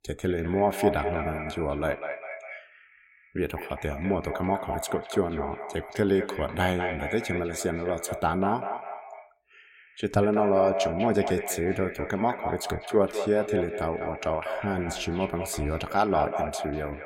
mua cho vì đó họ tiền mua đồ cam ở Mexico cho nó chạy qua Tele của đây để cho Malaysia nó lọt sát nó chỉ thay lên nó chúng mua cho cái chữ đó đồ cam ở Mexico cho thấy Tele tàu và tàu hàng chỉ mua bằng sự ở đó cả lọt interview